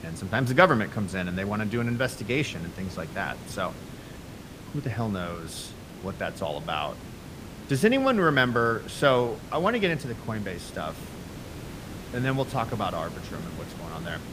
and sometimes the government comes in and they want to do an investigation and things like that so who the hell knows what that's all about does anyone remember so i want to get into the coinbase stuff and then we'll talk about Arbitrum and what's going on there.